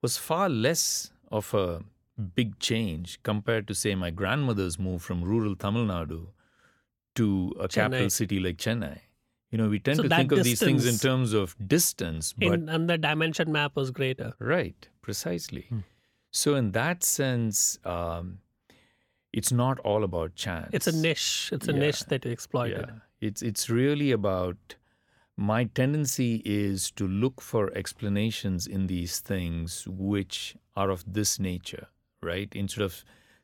was far less of a big change compared to, say, my grandmother's move from rural Tamil Nadu to a Chennai. capital city like Chennai. You know, we tend so to think distance, of these things in terms of distance, but. In, and the dimension map was greater. Right, precisely. Hmm. So, in that sense, um, it's not all about chance. It's a niche, it's a yeah. niche that you exploit. Yeah. It's, it's really about my tendency is to look for explanations in these things which are of this nature, right? Instead of